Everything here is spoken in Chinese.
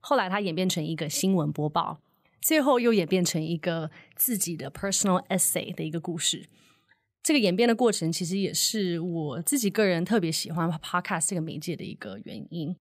后来他演变成一个新闻播报。最后又演变成一个自己的 personal essay 的一个故事。这个演变的过程，其实也是我自己个人特别喜欢 podcast 这个媒介的一个原因